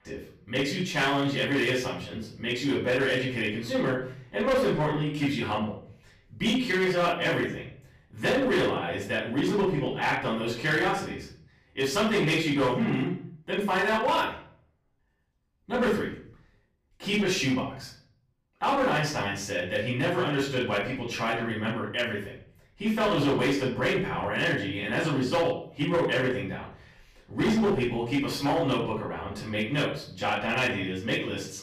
makes you challenge everyday assumptions, makes you a better educated consumer, and most importantly, keeps you humble. Be curious about everything. Then realize that reasonable people act on those curiosities. If something makes you go, hmm, then find out why. Number three, keep a shoebox. Albert Einstein said that he never understood why people tried to remember everything. He felt it was a waste of brain power and energy, and as a result, he wrote everything down. Reasonable people keep a small notebook around to make notes, jot down ideas, make lists,